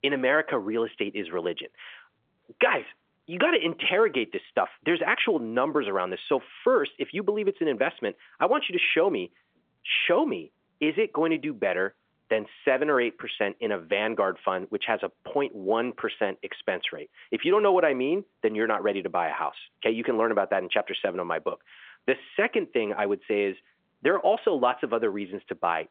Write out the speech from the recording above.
In America, real estate is religion. Guys, you got to interrogate this stuff. There's actual numbers around this. So, first, if you believe it's an investment, I want you to show me, show me, is it going to do better? Than seven or 8% in a Vanguard fund, which has a 0.1% expense rate. If you don't know what I mean, then you're not ready to buy a house. Okay. You can learn about that in chapter seven of my book. The second thing I would say is there are also lots of other reasons to buy